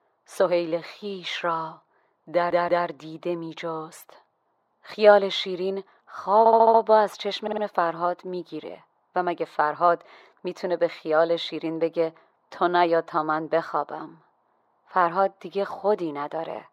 سهیل خیش را در دیده می جست خیال شیرین خواب از چشم فرهاد میگیره و مگه فرهاد می تونه به خیال شیرین بگه تو نیا تا من بخوابم فرهاد دیگه خودی نداره